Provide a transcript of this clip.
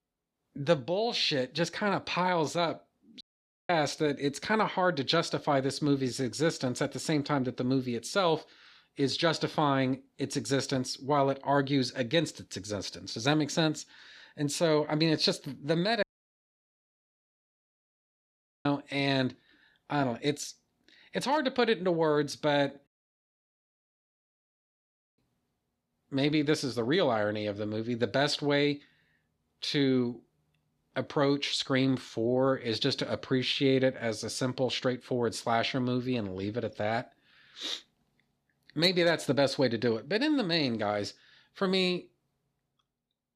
the bullshit just kind of piles up fast that it's kind of hard to justify this movie's existence at the same time that the movie itself is justifying its existence while it argues against its existence. Does that make sense? And so I mean it's just the meta know and I don't know it's it's hard to put it into words but maybe this is the real irony of the movie the best way to approach scream 4 is just to appreciate it as a simple straightforward slasher movie and leave it at that maybe that's the best way to do it but in the main guys for me